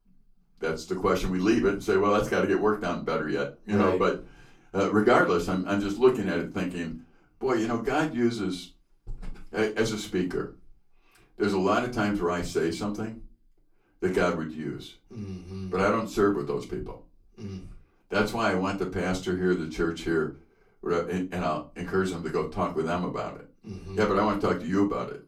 That's the question. We leave it and say, "Well, that's got to get worked on better yet." You right. know, but uh, regardless, I'm I'm just looking at it, thinking, "Boy, you know, God uses as a speaker." There's a lot of times where I say something that God would use, mm-hmm. but I don't serve with those people. Mm-hmm. That's why I want the pastor here, the church here, and I'll encourage them to go talk with them about it. Mm-hmm. Yeah, but I want to talk to you about it.